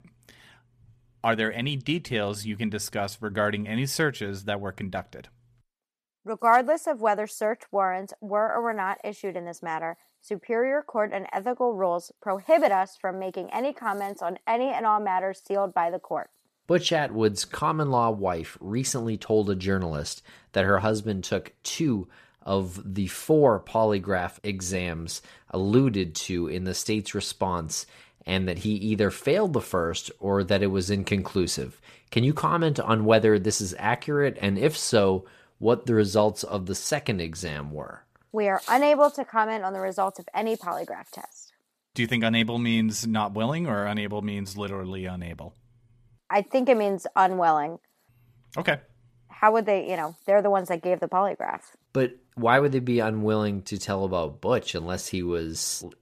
Are there any details you can discuss regarding any searches that were conducted? Regardless of whether search warrants were or were not issued in this matter, Superior Court and ethical rules prohibit us from making any comments on any and all matters sealed by the court. Butch Atwood's common law wife recently told a journalist that her husband took two. Of the four polygraph exams alluded to in the state's response, and that he either failed the first or that it was inconclusive. Can you comment on whether this is accurate, and if so, what the results of the second exam were? We are unable to comment on the results of any polygraph test. Do you think unable means not willing, or unable means literally unable? I think it means unwilling. Okay how would they, you know, they're the ones that gave the polygraph. but why would they be unwilling to tell about butch unless he was